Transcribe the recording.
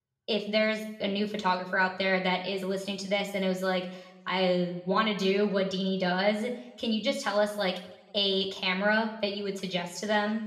if there's a new photographer out there that is listening to this and it was like, "I want to do what Deni does, can you just tell us like a camera that you would suggest to them